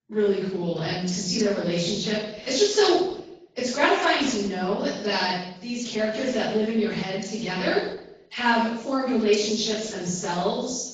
really cool and to see their relationship it's just so it's gratifying to know that these characters that live in your head together have formed relationships themselves